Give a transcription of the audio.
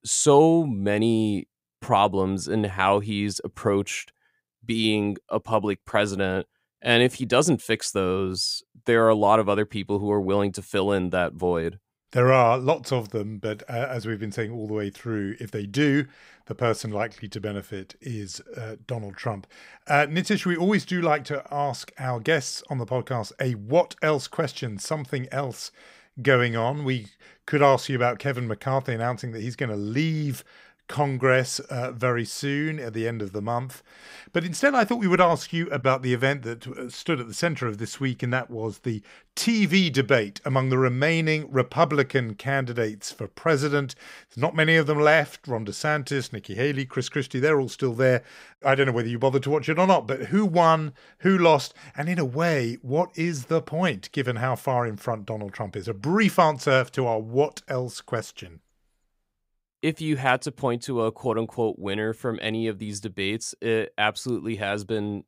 so many problems in how he's approached. Being a public president. And if he doesn't fix those, there are a lot of other people who are willing to fill in that void. There are lots of them. But uh, as we've been saying all the way through, if they do, the person likely to benefit is uh, Donald Trump. Uh, Nitish, we always do like to ask our guests on the podcast a what else question, something else going on. We could ask you about Kevin McCarthy announcing that he's going to leave. Congress uh, very soon at the end of the month. But instead, I thought we would ask you about the event that stood at the center of this week, and that was the TV debate among the remaining Republican candidates for president. There's not many of them left Ron DeSantis, Nikki Haley, Chris Christie, they're all still there. I don't know whether you bothered to watch it or not, but who won, who lost, and in a way, what is the point given how far in front Donald Trump is? A brief answer to our what else question. If you had to point to a quote unquote winner from any of these debates, it absolutely has been